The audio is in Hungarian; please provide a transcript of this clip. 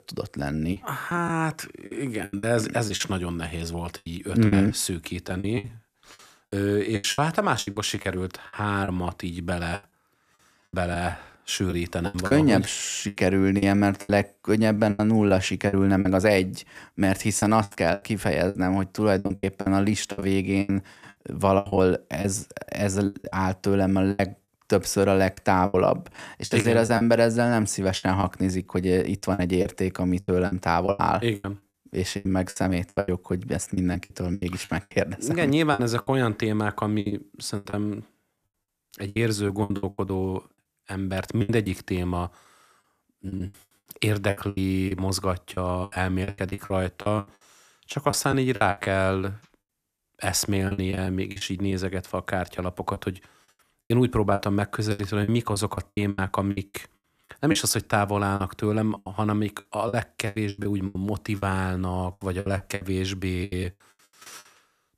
tudott lenni. Hát igen, de ez, ez is nagyon nehéz volt így ötre mm. szűkíteni. Ö, és ha hát a másikban sikerült hármat így bele bele sűrítenem. Ott valami. könnyebb sikerülnie, mert a legkönnyebben a nulla sikerülne, meg az egy, mert hiszen azt kell kifejeznem, hogy tulajdonképpen a lista végén, valahol ez, ez áll tőlem a legtöbbször a legtávolabb. És Igen. ezért az ember ezzel nem szívesen haknézik, hogy itt van egy érték, ami tőlem távol áll. Igen. És én meg szemét vagyok, hogy ezt mindenkitől mégis megkérdezem. Igen, nyilván ezek olyan témák, ami szerintem egy érző, gondolkodó embert mindegyik téma érdekli, mozgatja, elmélkedik rajta, csak aztán így rá kell eszmélnie, mégis így nézegetve a kártyalapokat, hogy én úgy próbáltam megközelíteni, hogy mik azok a témák, amik nem is az, hogy távol állnak tőlem, hanem amik a legkevésbé úgymond motiválnak, vagy a legkevésbé